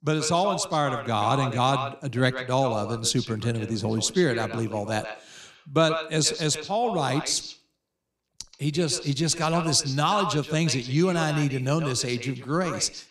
but it's all inspired of God and God directed all of it and superintended with his Holy Spirit. I believe all that. But as, as Paul writes, he just he just got all this knowledge of things that you and I need to know in this age of grace.